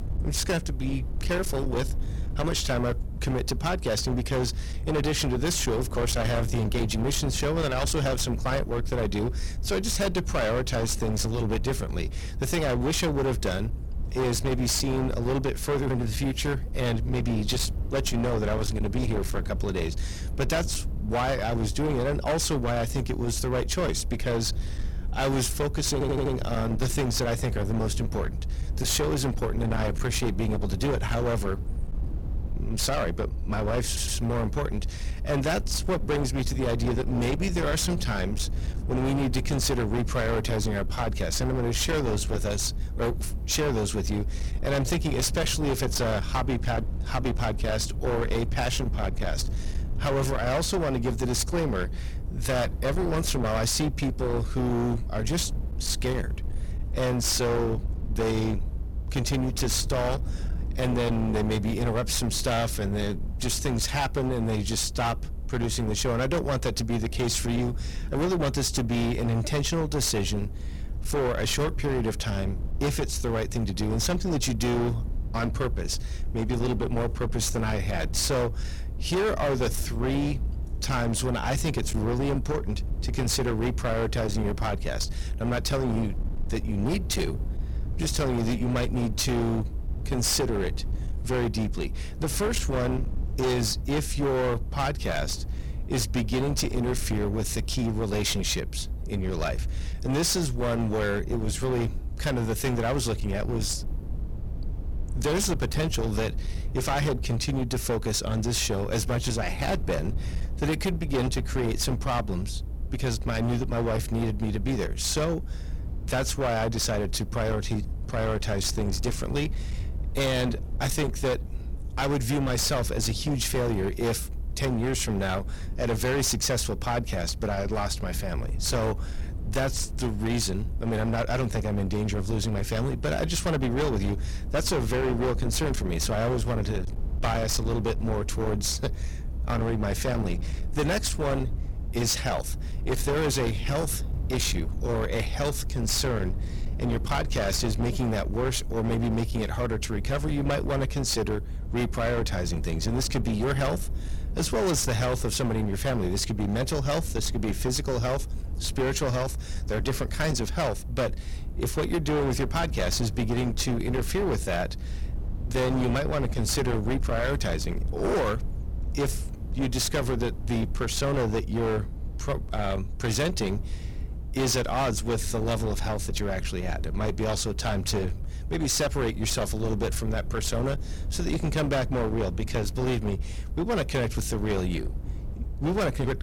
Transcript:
i'm just going to have to be careful with how much time i commit to podcasting because in addition to this show of course i have the engaging missions show and then i also have some client work that i do so i just had to prioritize things a little bit differently the thing i wish i would have done is maybe seen a little bit further into the future and maybe just let you know that i wasn't going to be here for a couple of days but that's why i was doing it and also why i think it was the right choice because i was focusing on the things that i think are the most important the show is important and i appreciate being able to do it however i'm sorry but my wife's more important and that's what brings me to the idea that maybe there are some times when we need to consider reprioritizing our podcast and i'm going to share those with us or f- share those with you and i'm thinking especially if it's a hobby pad- hobby podcast or a passion podcast However, I also want to give the disclaimer that every once in a while I see people who are just scared and so they continue to stall and then they maybe interrupt some stuff and they just things happen and they just stop producing the show. And I don't want that to be the case for you. I really want this to be an intentional decision for a short period of time if it's the right thing to do. and something that you do, on purpose, maybe a little bit more purpose than I had. So, here are the three times when I think it's really important to consider reprioritizing your podcast. And I'm not telling you that you need to, I'm just telling you that you might need to consider it very deeply. The first one is if your podcast is beginning to interfere with the key relationships in your life. And this is one where it was really kind of the thing that I was looking at was. There's the potential that if I had continued to focus on this show as much as I had been, that it could begin to create some problems because I knew that my wife needed me to be there. So that's why I decided to priority, prioritize things differently. And I think that I would view myself as a huge failure if. 10 years from now, at a very successful podcast, but I had lost my family. So that's the reason. I mean, I'm not, I don't think I'm in danger of losing my family, but I just want to be real with you. That's a very real concern for me. So I always wanted to bias a little bit more towards honoring my family. The next one is health. If there is a health issue or a health concern, and your podcast is making that worse or maybe making it harder to recover, you might want to consider reprioritizing things. And this could be your health. As well as the health of somebody in your family. This could be mental health, this could be physical health, spiritual health. There are different kinds of health. But if what you're doing with your podcast is beginning to interfere with that, then you might want to consider reprioritizing. Or if you discover that the persona that you're pro, uh, presenting, is at odds with the level of health that you're actually at. It might be also time to maybe separate yourself a little bit from that persona so that you can come back more real. Because believe me, we want to connect with the real you. We want to connect.